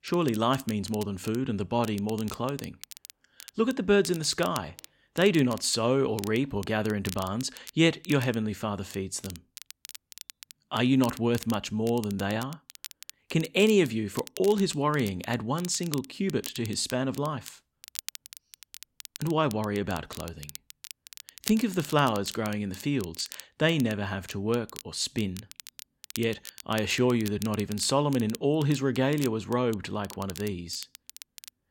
Surely life means more than food, and the body more than clothing. Look at the birds in the sky. They do not sow or reap or gather into barns, yet your heavenly Father feeds them are you not worth much more than they are can any of you for all his worrying add one single cubit to his span of life and why worry about clothing think of the flowers growing in the fields they never have to work or spin yet i assure you that not even solomon in all his regalia was robed like one of these